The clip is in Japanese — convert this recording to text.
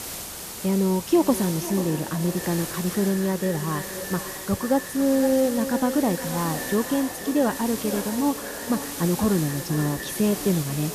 。で、あの清子さんの住んでいるアメリカのカリフォルニアでは、まあ、6月半ばぐらいから条件付きではあるけれども、まあ、あのコロナの,その規制っていうのがね